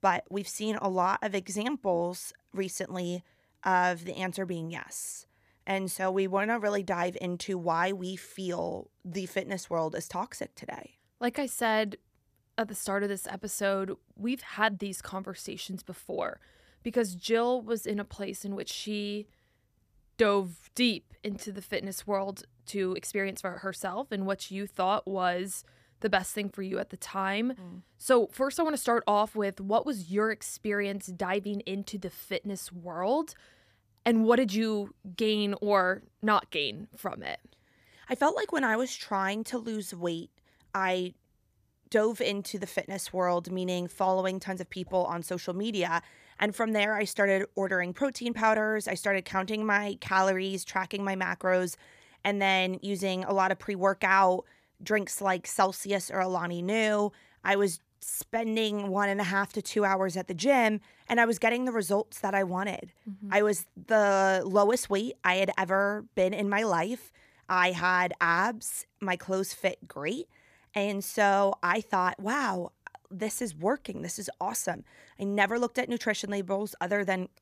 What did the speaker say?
but we've seen a lot of examples recently of the answer being yes. And so we want to really dive into why we feel the fitness world is toxic today. Like I said at the start of this episode, we've had these conversations before because Jill was in a place in which she. Dove deep into the fitness world to experience for herself and what you thought was the best thing for you at the time. Mm. So, first, I want to start off with what was your experience diving into the fitness world and what did you gain or not gain from it? I felt like when I was trying to lose weight, I dove into the fitness world, meaning following tons of people on social media. And from there, I started ordering protein powders. I started counting my calories, tracking my macros, and then using a lot of pre workout drinks like Celsius or Alani New. I was spending one and a half to two hours at the gym and I was getting the results that I wanted. Mm-hmm. I was the lowest weight I had ever been in my life. I had abs, my clothes fit great. And so I thought, wow. This is working. This is awesome. I never looked at nutrition labels other than